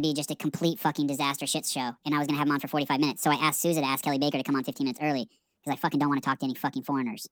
be just a complete fucking disaster, shit show. And I was going to have him on for forty-five minutes, so I asked Souza to ask Kelly Baker to come on fifteen minutes early, because I fucking don't want to talk to any fucking foreigners.